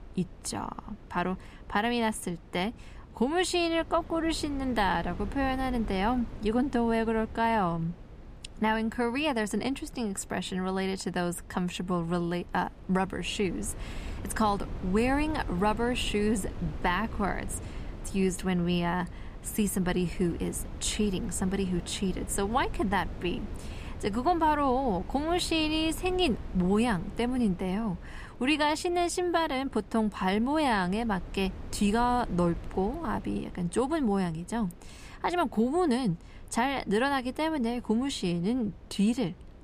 있죠. 바로 바람이 났을 때. Now, in Korea, there's an interesting expression related to those comfortable rela- uh, rubber shoes. It's called wearing rubber shoes backwards. used when we uh, see somebody who is cheating somebody who cheated so why could that be? 자, 그건 바로 고무신이 생긴 모양 때문인데요. 우리가 신는 신발은 보통 발 모양에 맞게 뒤가 넓고 앞이 약간 좁은 모양이죠. 하지만 고무는 잘 늘어나기 때문에 고무신은 뒤를